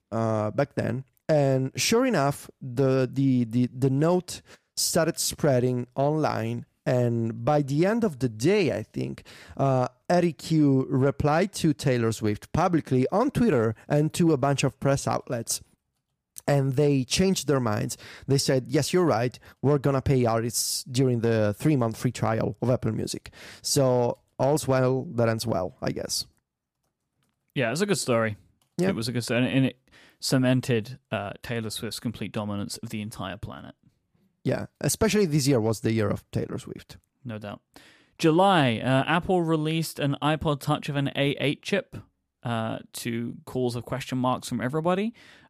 back then and sure enough the the the, the note started spreading online and by the end of the day, I think uh, Eddy Cue replied to Taylor Swift publicly on Twitter and to a bunch of press outlets, and they changed their minds. They said, "Yes, you're right. We're gonna pay artists during the three month free trial of Apple Music." So all's well that ends well, I guess. Yeah, it's a good story. Yeah. it was a good story, and it cemented uh, Taylor Swift's complete dominance of the entire planet. Yeah, especially this year was the year of Taylor Swift, no doubt. July, uh, Apple released an iPod Touch of an A8 chip, uh, to cause a question marks from everybody.